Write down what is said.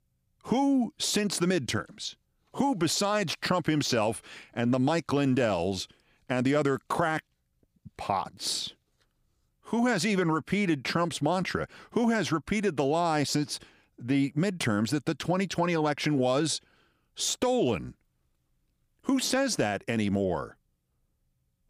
who since the midterms who besides trump himself and the mike lindells and the other crack pots who has even repeated trump's mantra who has repeated the lie since the midterms that the 2020 election was stolen who says that anymore